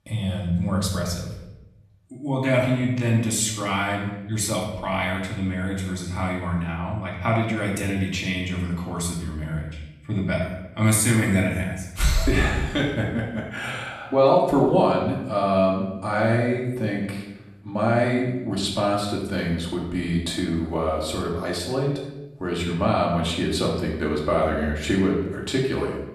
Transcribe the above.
and more expressive. Well, Dad, can you then describe yourself prior to the marriage versus how you are now? Like, how did your identity change over the course of your marriage for the better? I'm assuming that it has. well, for one, um, I think my response to things would be to uh, sort of isolate. Whereas your mom, when she had something that was bothering her, she would articulate.